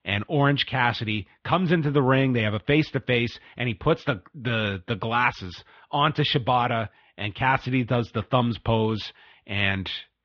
and Orange Cassidy comes into the ring. They have a face to face and he puts the the the glasses onto Shibata and Cassidy does the thumbs pose and